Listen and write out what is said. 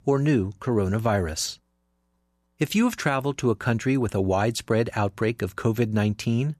or new coronavirus. If you have traveled to a country with a widespread outbreak of COVID-19,